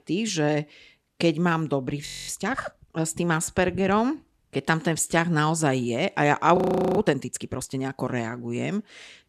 ty, že keď mám dobrý vzťah s tým Aspergerom. Keď tam ten vzťah naozaj je a ja autenticky proste nejako reagujem,